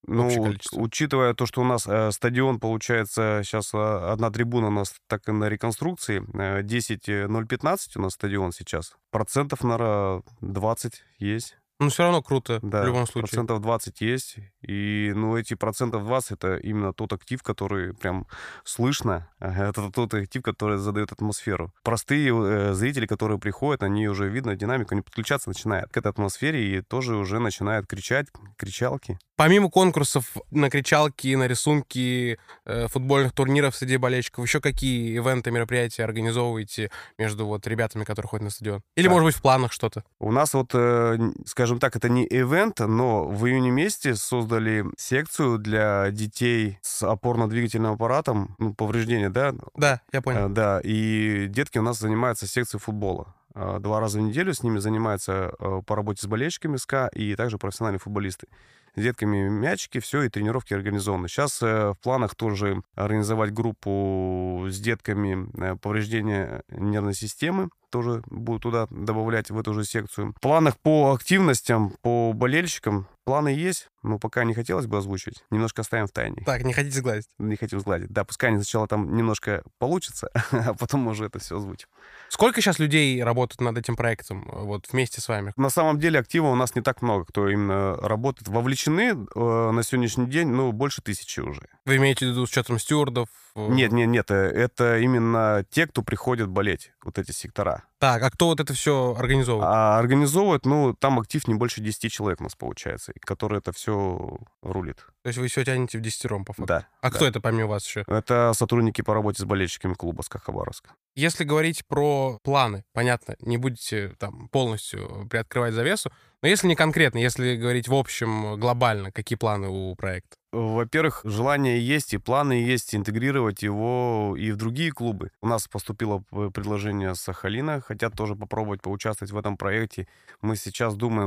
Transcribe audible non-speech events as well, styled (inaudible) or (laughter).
Ну, учитывая то, что у нас э, стадион, получается, сейчас э, одна трибуна у нас, так и на реконструкции, э, 10 0 у нас стадион сейчас. Процентов, на 20 есть. Ну, все равно круто, да, в любом случае. Процентов 20 есть. И, ну, эти процентов 20, это именно тот актив, который прям слышно. Это тот актив, который задает атмосферу. Простые э, зрители, которые приходят, они уже, видно, динамику, они подключаться начинают к этой атмосфере и тоже уже начинают кричать, кричалки. Помимо конкурсов, на кричалки, на рисунки, э, футбольных турниров среди болельщиков, еще какие ивенты, мероприятия организовываете между вот ребятами, которые ходят на стадион? Или, да. может быть, в планах что-то? У нас, вот, э, скажем так, это не ивент, но в июне месте создали секцию для детей с опорно-двигательным аппаратом. Ну, повреждения, да? Да, я понял. Э, да. И детки у нас занимаются секцией футбола. Э, два раза в неделю с ними занимаются э, по работе с болельщиками ска и также профессиональные футболисты с детками мячики, все, и тренировки организованы. Сейчас э, в планах тоже организовать группу с детками э, повреждения нервной системы, тоже буду туда добавлять в эту же секцию. планах по активностям, по болельщикам планы есть, но пока не хотелось бы озвучивать. Немножко оставим в тайне. Так, не хотите сгладить? Не хотим сгладить. Да, пускай они сначала там немножко получится, (laughs) а потом уже это все озвучим. Сколько сейчас людей работают над этим проектом, вот, вместе с вами? На самом деле актива у нас не так много, кто именно работает. Вовлечены на сегодняшний день, ну, больше тысячи уже. Вы имеете в виду с учетом стюардов? Нет, нет, нет. Это именно те, кто приходит болеть. Вот эти сектора. Так, а кто вот это все организовывает? А организовывает, ну, там актив не больше 10 человек у нас получается, которые это все рулит. То есть вы все тянете в 10 ромпов? Да. А да. кто это помимо вас еще? Это сотрудники по работе с болельщиками клуба «Скахабаровска». Если говорить про планы, понятно, не будете там полностью приоткрывать завесу, но если не конкретно, если говорить в общем глобально, какие планы у проекта? Во-первых, желание есть, и планы есть интегрировать его и в другие клубы. У нас поступило предложение Сахалина. Хотят тоже попробовать поучаствовать в этом проекте. Мы сейчас